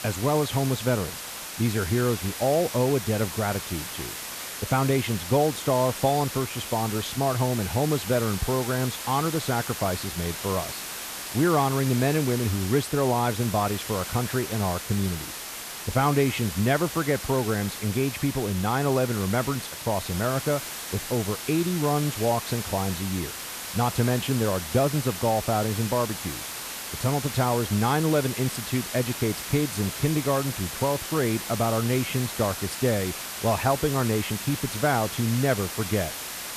as well as homeless veterans. These are heroes we all owe a debt of gratitude to. The Foundation's Gold Star, Fallen First Responders, Smart Home, and Homeless Veteran Programs honor the sacrifices made for us. We're honoring the men and women who risk their lives and bodies for our country and our communities. The Foundation's Never Forget programs engage people in 9 11 remembrance across America with over 80 runs, walks, and climbs a year. Not to mention, there are dozens of golf outings and barbecues. The Tunnel to Towers 9 11 Institute educates kids in kindergarten through 12th grade about our nation's darkest day while helping our nation keep its vow to never forget.